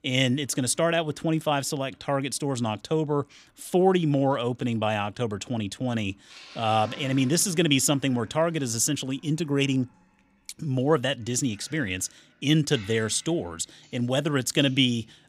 And it's going to start out with 25 select Target stores in October, 40 more opening by October 2020. Uh, and I mean, this is going to be something where Target is essentially integrating. More of that Disney experience into their stores, and whether it's going to be